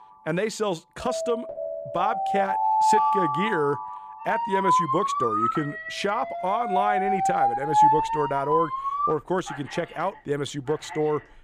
and they sell custom Bobcat Sitka gear at the MSU Bookstore. You can shop online anytime at MSUBookstore.org, or of course, you can check out the MSU Bookstore.